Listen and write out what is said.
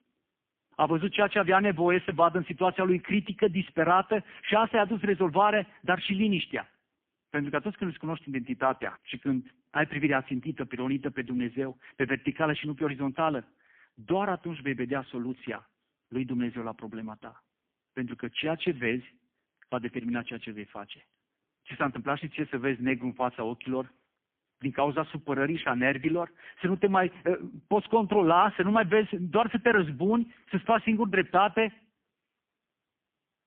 A văzut ceea ce avea nevoie să vadă în situația lui critică, disperată și asta i-a dus rezolvare, dar și liniștea. Pentru că atunci când îți cunoști identitatea și când ai privirea țintită, pironită pe Dumnezeu, pe verticală și nu pe orizontală, doar atunci vei vedea soluția lui Dumnezeu la problema ta. Pentru că ceea ce vezi va determina ceea ce vei face. Ce s-a întâmplat și ție să vezi negru în fața ochilor? Din cauza supărării și a nervilor? Să nu te mai uh, poți controla? Să nu mai vezi doar să te răzbuni? Să-ți faci singur dreptate?